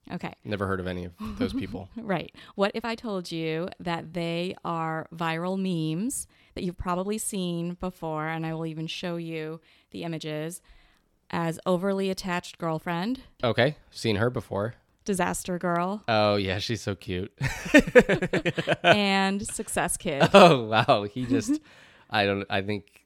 Okay. Never heard of any of those people. right. What if I told you that they are viral memes that you've probably seen before? And I will even show you the images as overly attached girlfriend. Okay. Seen her before. Disaster girl. Oh, yeah. She's so cute. and success kid. Oh, wow. He just, I don't, I think